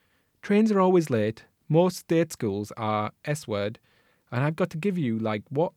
Trains are always late. Most state schools are s-word, and I've got to give you like what